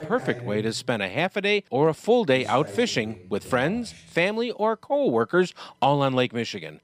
perfect way to spend a half a day or a full day out fishing with friends family or co-workers all on lake michigan